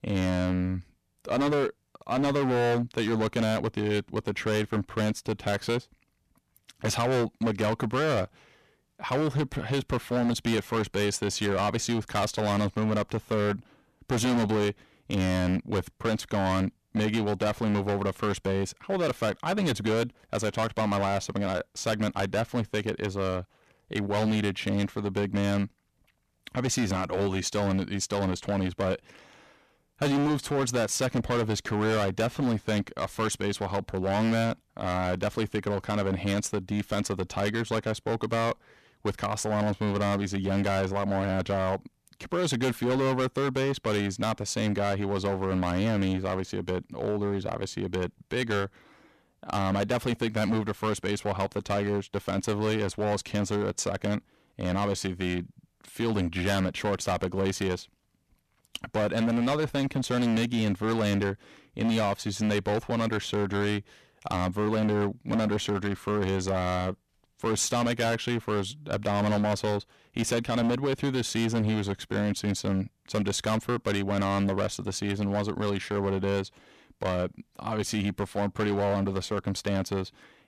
and another another role that you are looking at with the with the trade from Prince to Texas. Is how will Miguel Cabrera, how will his performance be at first base this year? Obviously, with Castellanos moving up to third, presumably, and with Prince gone, Miggy will definitely move over to first base. How will that affect? I think it's good, as I talked about in my last segment. I definitely think it is a a well needed change for the big man. Obviously, he's not old; he's still in he's still in his twenties, but. As he moves towards that second part of his career, I definitely think a first base will help prolong that. Uh, I definitely think it'll kind of enhance the defense of the Tigers, like I spoke about with Castellanos moving up. He's a young guy, he's a lot more agile. Cabrera's a good fielder over at third base, but he's not the same guy he was over in Miami. He's obviously a bit older, he's obviously a bit bigger. Um, I definitely think that move to first base will help the Tigers defensively, as well as Kinsler at second, and obviously the fielding gem at shortstop, Iglesias. But and then another thing concerning Miggy and Verlander in the offseason, they both went under surgery. Uh, Verlander went under surgery for his uh, for his stomach actually for his abdominal muscles. He said kind of midway through the season he was experiencing some some discomfort, but he went on the rest of the season wasn't really sure what it is. But obviously he performed pretty well under the circumstances.